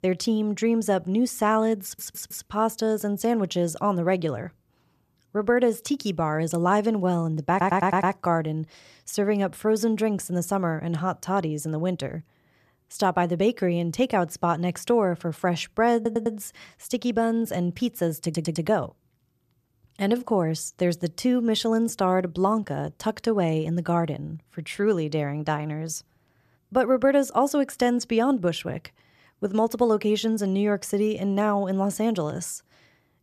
Their team dreams up new salads, pastas, and sandwiches on the regular. Roberta's tiki bar is alive and well in the back garden, serving up frozen drinks in the summer and hot toddies in the winter. Stop by the bakery and takeout spot next door for fresh breads, sticky buns, and pizzas to go. And of course, there's the two Michelin starred Blanca tucked away in the garden for truly daring diners. But Roberta's also extends beyond Bushwick. With multiple locations in New York City and now in Los Angeles,